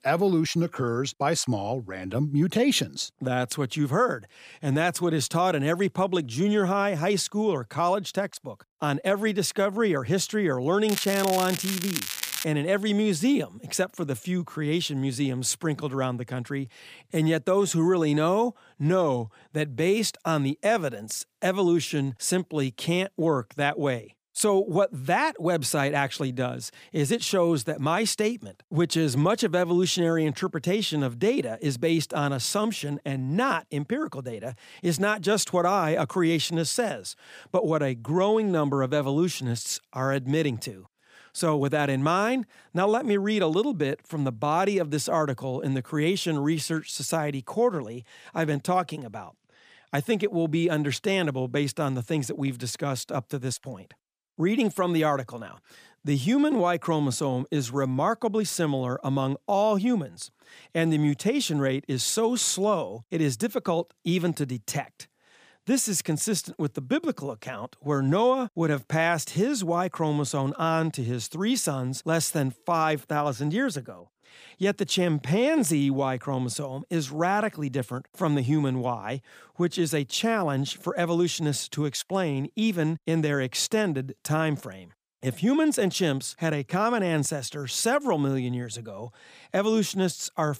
evolution occurs by small random mutations. That's what you've heard, and that's what is taught in every public junior high, high school, or college textbook, on every discovery or history or learning channel on TV, and in every museum, except for the few creation museums sprinkled around the country, and and yet those who really know know that based on the evidence evolution simply can't work that way so what that website actually does is it shows that my statement which is much of evolutionary interpretation of data is based on assumption and not empirical data is not just what i a creationist says but what a growing number of evolutionists are admitting to so, with that in mind, now let me read a little bit from the body of this article in the Creation Research Society Quarterly I've been talking about. I think it will be understandable based on the things that we've discussed up to this point. Reading from the article now The human Y chromosome is remarkably similar among all humans, and the mutation rate is so slow it is difficult even to detect. This is consistent with the biblical account where Noah would have passed his Y chromosome on to his three sons less than 5000 years ago. Yet the chimpanzee Y chromosome is radically different from the human Y, which is a challenge for evolutionists to explain even in their extended time frame. If humans and chimps had a common ancestor several million years ago, evolutionists are